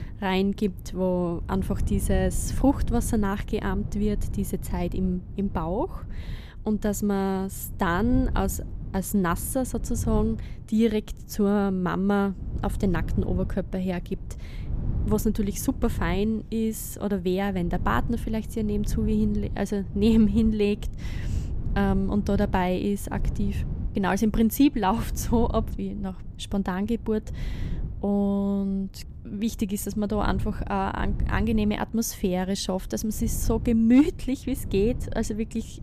reingibt, wo einfach dieses Fruchtwasser nachgeahmt wird, diese Zeit im, im Bauch. Und dass man es dann als, als Nasser sozusagen direkt zur Mama auf den nackten Oberkörper hergibt, was natürlich super fein ist oder wäre, wenn der Partner vielleicht sie also neben hinlegt ähm, und da dabei ist aktiv. Genau, also im Prinzip läuft es so ab wie nach Spontangeburt und wichtig ist, dass man da einfach eine angenehme Atmosphäre schafft, dass man sich so gemütlich wie es geht, also wirklich